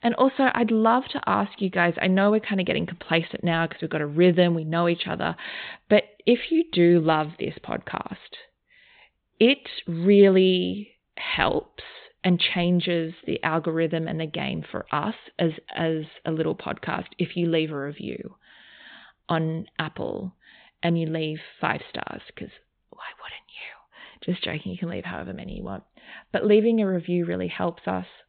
And also, I'd love to ask you guys I know we're kind of getting complacent now because we've got a rhythm, we know each other. But if you do love this podcast, it really helps and changes the algorithm and the game for us as, as a little podcast if you leave a review on Apple. And you leave five stars because why wouldn't you? Just joking, you can leave however many you want. But leaving a review really helps us,